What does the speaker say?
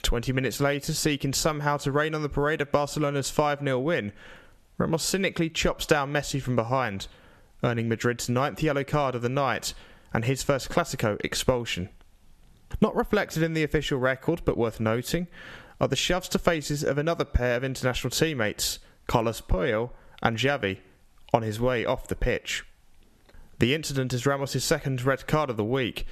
20 minutes later, seeking somehow to rain on the parade of Barcelona's 5-0 win, Ramos cynically chops down Messi from behind, earning Madrid's ninth yellow card of the night and his first clasico expulsion. Not reflected in the official record but worth noting are the shoves to faces of another pair of international teammates, Carlos Puyol and Xavi on his way off the pitch. The incident is Ramos's second red card of the week,